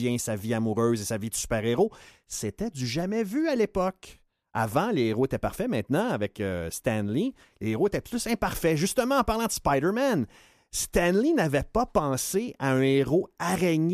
sa vie amoureuse et sa vie de super-héros. C'était du jamais vu à l'époque. Avant, les héros étaient parfaits. Maintenant, avec euh, Stanley, les héros étaient plus imparfaits. Justement en parlant de Spider-Man, Stanley n'avait pas pensé à un héros